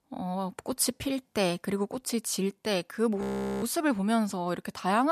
꽃이 필때 그리고 꽃이 질때그 모습을 보면서 이렇게